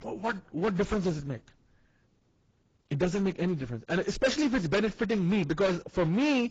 what, what difference does it make? It doesn't make any difference. And especially if it's benefiting me, because for me,